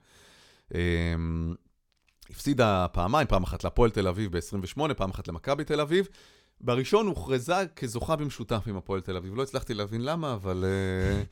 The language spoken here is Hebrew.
הפסידה פעמיים, פעם אחת לפועל תל אביב ב-28, פעם אחת למכבי תל אביב. בראשון הוכרזה כזוכה במשותף עם הפועל תל אביב. לא הצלחתי להבין למה, אבל